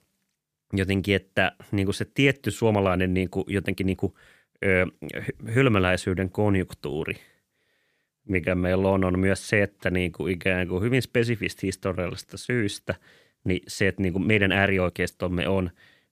jotenkin, että niin kuin se tietty suomalainen niin kuin, jotenkin niin kuin, hylmäläisyyden konjunktuuri, mikä meillä on, on myös se, että niin kuin ikään kuin hyvin spesifistä historiallista syystä, niin se, että niin kuin meidän äärioikeistomme on